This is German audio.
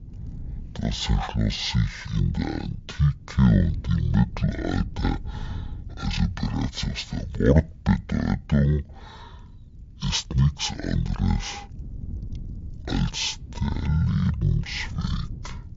das erschloss sich in der Antike und im Mittelalter, also bereits aus der Wortbedeutung, ist nichts anderes als der Lebensweg,